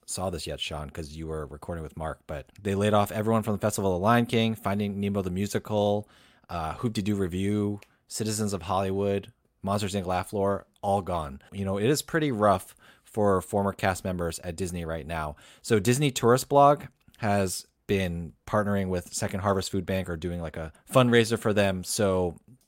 saw this yet, Sean, because you were recording with Mark, but they laid off everyone from the Festival of the Lion King, Finding Nemo the Musical, uh, Hoop De Doo Review, Citizens of Hollywood, Monsters Inc. Laugh Floor, all gone. You know it is pretty rough. For former cast members at Disney right now. So, Disney Tourist Blog has been partnering with Second Harvest Food Bank or doing like a fundraiser for them. So,